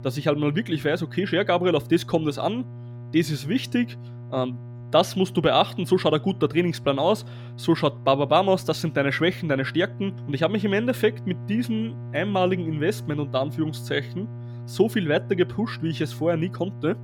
dass ich halt mal wirklich weiß, okay, scher Gabriel, auf das kommt es an, das ist wichtig, das musst du beachten, so schaut ein guter Trainingsplan aus, so schaut Baba aus, das sind deine Schwächen, deine Stärken. Und ich habe mich im Endeffekt mit diesem einmaligen Investment und Anführungszeichen so viel weiter gepusht, wie ich es vorher nie konnte.